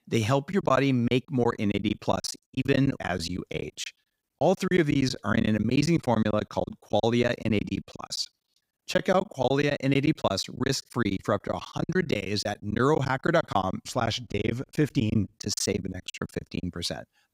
They help your body make more NAD Plus even as you age. All three of these are in an amazing formula called Qualia NAD Plus. Check out Qualia NAD Plus risk-free for up to 100 days at neurohacker.com slash dave15 to save an extra 15%.